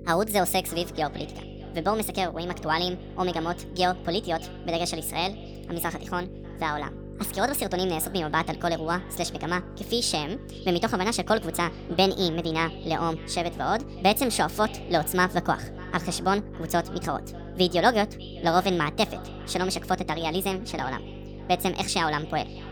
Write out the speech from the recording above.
ערוץ זה עוסק סביב גיאופוליטיקה, ובו הוא מסקר אירועים אקטואליים או מגמות גיאופוליטיות, בדגש על ישראל, המזרח התיכון והעולם. הסקירות בסרטונים נעשות ממבט על כל אירוע סלש מגמה, כפי שהם, ומתוך הבנה שכל קבוצה בין אם מדינה, לאום, שבט ועוד, בעצם שואפות לעוצמה וכוח על חשבון קבוצות מתחרות, ואידיאולוגיות לרוב הן מעטפת שלא משקפות את הריאליזם של העולם, בעצם איך שהעולם פועל.